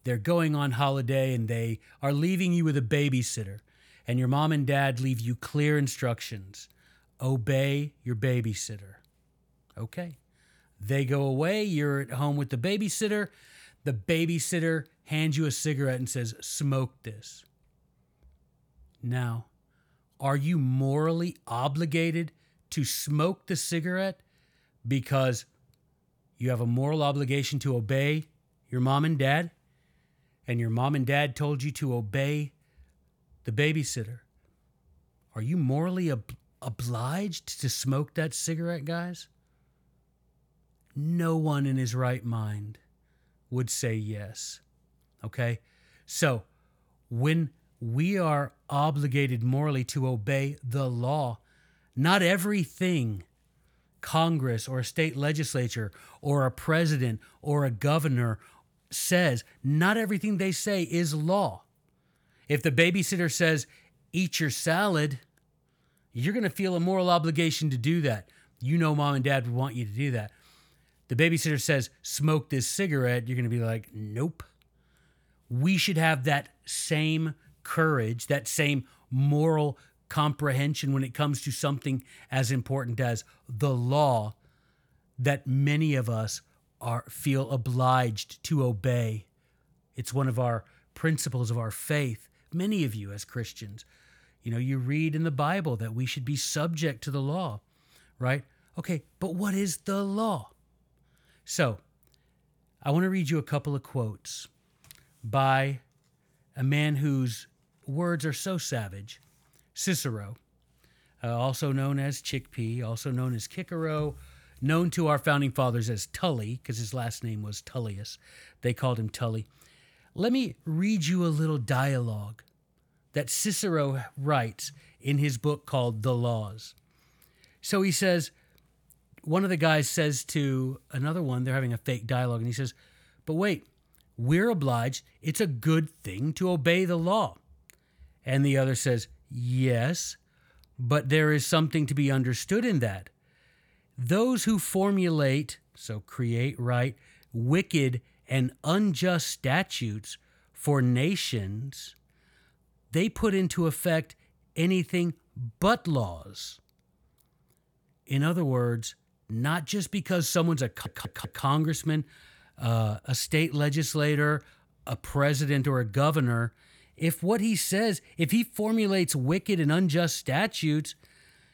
they're going on holiday and they are leaving you with a babysitter and your mom and dad leave you clear instructions obey your babysitter. Okay. They go away, you're at home with the babysitter. The babysitter hands you a cigarette and says, "Smoke this." Now, are you morally obligated to smoke the cigarette because you have a moral obligation to obey your mom and dad and your mom and dad told you to obey the babysitter are you morally ob- obliged to smoke that cigarette guys no one in his right mind would say yes okay so when we are Obligated morally to obey the law. Not everything Congress or a state legislature or a president or a governor says, not everything they say is law. If the babysitter says, eat your salad, you're going to feel a moral obligation to do that. You know, mom and dad would want you to do that. The babysitter says, smoke this cigarette, you're going to be like, nope. We should have that same courage that same moral comprehension when it comes to something as important as the law that many of us are feel obliged to obey it's one of our principles of our faith many of you as christians you know you read in the bible that we should be subject to the law right okay but what is the law so i want to read you a couple of quotes by a man who's Words are so savage. Cicero, uh, also known as chickpea, also known as cicero, known to our founding fathers as Tully because his last name was Tullius, they called him Tully. Let me read you a little dialogue that Cicero writes in his book called The Laws. So he says one of the guys says to another one, they're having a fake dialogue and he says, "But wait, we're obliged. It's a good thing to obey the law." And the other says, yes, but there is something to be understood in that. Those who formulate, so create right, wicked and unjust statutes for nations, they put into effect anything but laws. In other words, not just because someone's a congressman, uh, a state legislator, a president, or a governor. If what he says, if he formulates wicked and unjust statutes,